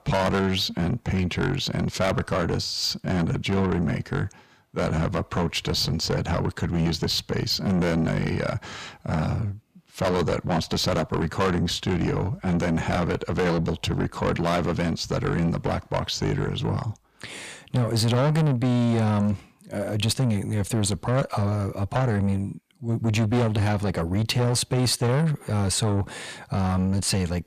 potters and painters and fabric artists and a jewelry maker that have approached us and said how we, could we use this space, and then a uh, uh, fellow that wants to set up a recording studio and then have it available to record live events that are in the black box theater as well. Now, is it all going to be? Um just thinking, if there was a part a potter, I mean, would you be able to have like a retail space there? Uh, so, um, let's say